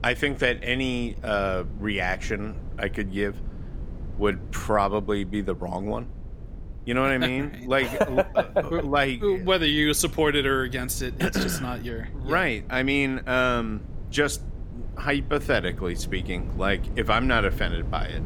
I think that any uh reaction I could give would probably be the wrong one. You know what I mean? like like whether you support it or against it it's just not your Right. Yeah. I mean, um just hypothetically speaking, like if I'm not offended by it,